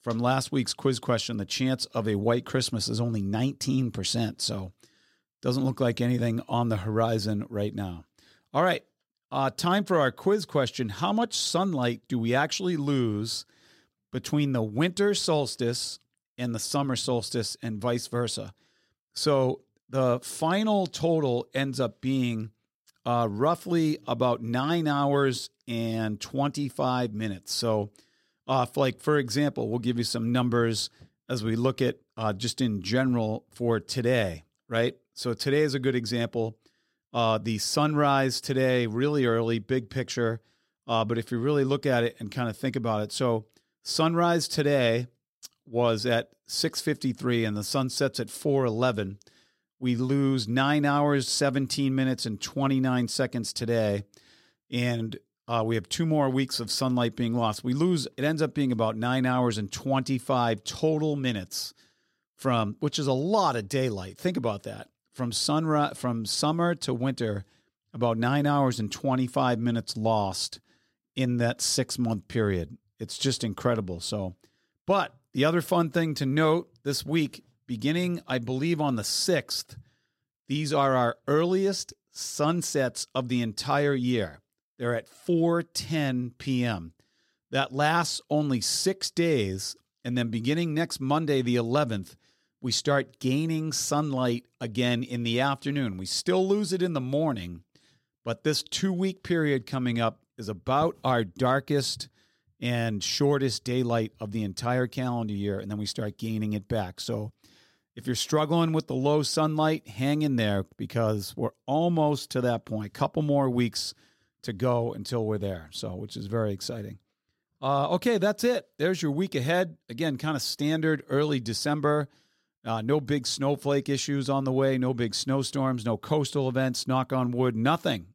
from last week's quiz question the chance of a white Christmas is only 19%. So doesn't look like anything on the horizon right now. All right. Uh, time for our quiz question how much sunlight do we actually lose between the winter solstice and the summer solstice and vice versa so the final total ends up being uh, roughly about nine hours and 25 minutes so uh, for like for example we'll give you some numbers as we look at uh, just in general for today right so today is a good example uh, the sunrise today really early big picture uh, but if you really look at it and kind of think about it so sunrise today was at 6.53 and the sun sets at 4.11 we lose 9 hours 17 minutes and 29 seconds today and uh, we have two more weeks of sunlight being lost we lose it ends up being about 9 hours and 25 total minutes from which is a lot of daylight think about that from sunr from summer to winter, about nine hours and twenty-five minutes lost in that six month period. It's just incredible. So but the other fun thing to note this week, beginning, I believe on the sixth, these are our earliest sunsets of the entire year. They're at four ten PM. That lasts only six days, and then beginning next Monday, the eleventh, we start gaining sunlight again in the afternoon. We still lose it in the morning, but this two-week period coming up is about our darkest and shortest daylight of the entire calendar year. And then we start gaining it back. So, if you're struggling with the low sunlight, hang in there because we're almost to that point. A couple more weeks to go until we're there. So, which is very exciting. Uh, okay, that's it. There's your week ahead. Again, kind of standard early December. Uh, no big snowflake issues on the way. No big snowstorms. No coastal events. Knock on wood. Nothing.